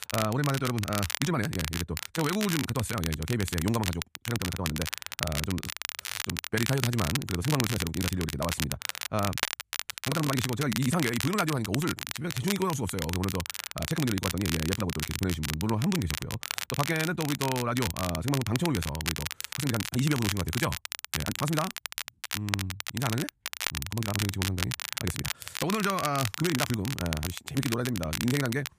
아, 오랜만에 또 여러분, 아, 일주일만에, 예, 이렇게 또, 제가 외국을 좀 갔다 왔어요. 예, 저 KBS에 용감한 가족 촬영 때문에 갔다 왔는데, 아, 좀, 좀 베리 타이어도 하지만 그래도 생방을 통해서 여러분께 인사드리려고 이렇게 나왔습니다. 아~ 반갑다는 분들 많이 계시고 제가 이 이상한 게이 보이는 라디오를 하니까 옷을 집에 대충 입고 나올 수가 없어요. 그리고 오늘 또 아~ 체크 무늬로 입고 갔더니 예, 예쁘다고 예또 이렇게 보내주신 분 물론 한분계셨고요또 밖에는 또 우리 또 라디오 아~ 생방 송 방청을 위해서 우리 또 학생들이 한한 한 (20여 분) 오신 것 같아요. 그죠? 예안갑습니다 음~ 인사 안 할래? 음 건방지다 방청이 치고는 상당히 알겠습니다. 자 오늘 저 아, 금요일입니다. 붉음 아주 재밌게 놀아야 됩니다. 인생이라는